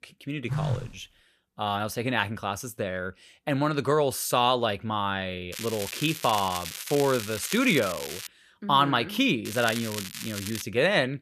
community college. Uh, I was taking acting classes there, and one of the girls saw like my little key fob for the studio mm-hmm. on my keys that I you know you know used to get in,